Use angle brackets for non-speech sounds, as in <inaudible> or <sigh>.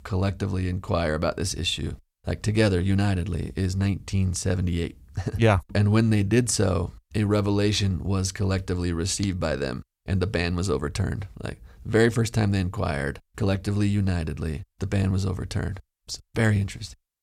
collectively inquire about this issue like together unitedly is nineteen seventy eight yeah <laughs> and when they did so a revelation was collectively received by them and the ban was overturned like the very first time they inquired collectively unitedly the ban was overturned. It's very